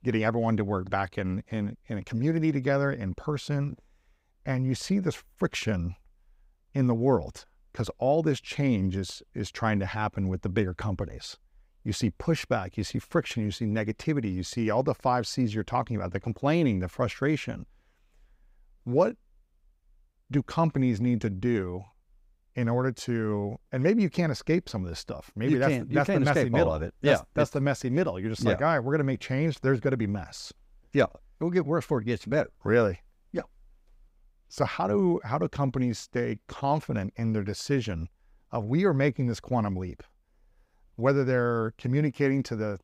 getting everyone to work back in, in, in a community together in person. And you see this friction in the world because all this change is, is trying to happen with the bigger companies. You see pushback, you see friction, you see negativity. You see all the five C's you're talking about, the complaining, the frustration. What do companies need to do? in order to and maybe you can't escape some of this stuff maybe you that's, can't, that's you can't the messy middle of it yeah. That's, yeah that's the messy middle you're just yeah. like all right we're going to make change there's going to be mess yeah it will get worse before it gets better really yeah so how do how do companies stay confident in their decision of we are making this quantum leap whether they're communicating to the